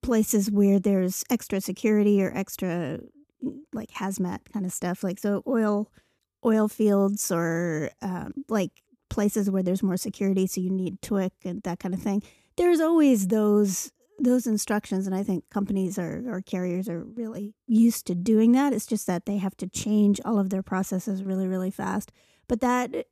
places where there's extra security or extra, like hazmat kind of stuff. Like, so oil, oil fields or um, like places where there's more security. So, you need TWIC and that kind of thing. There's always those. Those instructions, and I think companies are, or carriers are really used to doing that. It's just that they have to change all of their processes really, really fast. But that